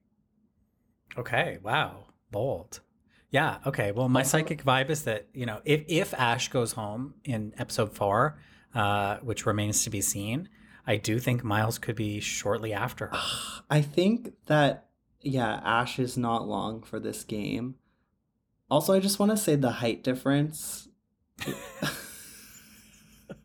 okay wow bold yeah okay well my okay. psychic vibe is that you know if if ash goes home in episode four uh, which remains to be seen i do think miles could be shortly after uh, i think that yeah ash is not long for this game also i just want to say the height difference